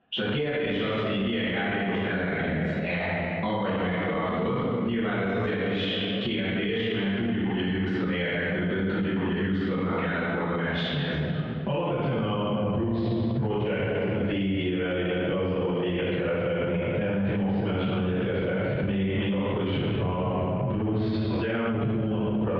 És a kérdés az, hogy egy ilyen játékost elengedsz-e, avagy megtartod. Nyilván ez azért is kérdés, mert tudjuk, hogy a Houston érdeklődött, tudjuk, hogy a Houstonnak kellett volna versenyezni. Alapvetően a, a, Brooks Project végével, illetve azzal, hogy véget kellett vetni. Ennek én maximálisan egyetértek, még, még akkor is, hogyha Brooks az elmúlt hónapokra